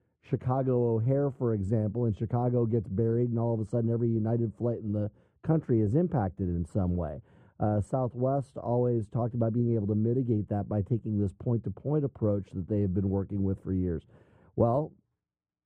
Chicago O'Hare, for example, and Chicago gets buried and all of a sudden every United flight in the country is impacted in some way. Uh, Southwest always talked about being able to mitigate that by taking this point to point approach that they have been working with for years. Well,